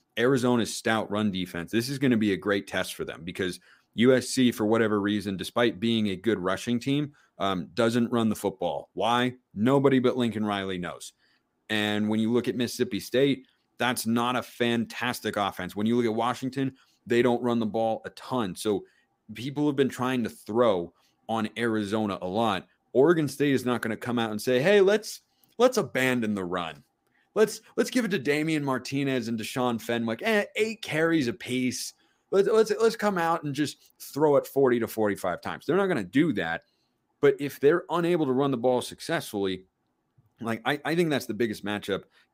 Arizona's stout run defense, this is going to be a great test for them because USC, for whatever reason, despite being a good rushing team, um, doesn't run the football. Why? Nobody but Lincoln Riley knows. And when you look at Mississippi State, that's not a fantastic offense. When you look at Washington, they don't run the ball a ton. So people have been trying to throw on Arizona a lot. Oregon State is not going to come out and say, hey, let's, let's abandon the run. Let's let's give it to Damian Martinez and Deshaun Fenn, like eh, eight carries a piece. Let's, let's, let's come out and just throw it 40 to 45 times. They're not going to do that. But if they're unable to run the ball successfully, like, I, I think that's the biggest matchup